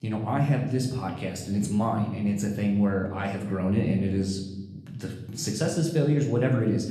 you know, I have this podcast and it's mine, and it's a thing where I have grown it, and it is the successes, failures, whatever it is,